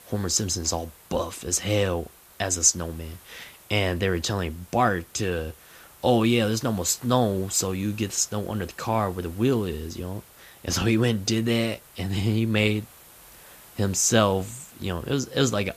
Homer Simpson's all buff as hell as a snowman. And they were telling Bart to oh yeah there's no more snow so you get the snow under the car where the wheel is you know and so he went and did that and then he made himself you know it was it was like an